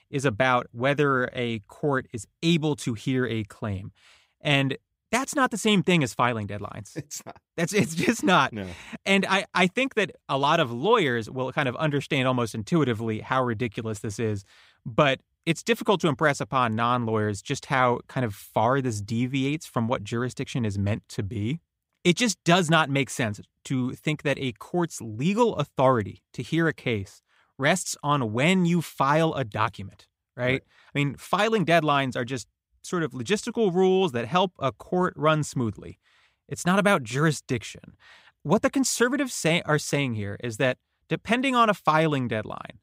is about whether a court is able to hear a claim and that's not the same thing as filing deadlines it's not that's it's just not no. and i i think that a lot of lawyers will kind of understand almost intuitively how ridiculous this is but it's difficult to impress upon non lawyers just how kind of far this deviates from what jurisdiction is meant to be. It just does not make sense to think that a court's legal authority to hear a case rests on when you file a document, right? right. I mean, filing deadlines are just sort of logistical rules that help a court run smoothly. It's not about jurisdiction. What the conservatives say, are saying here is that depending on a filing deadline,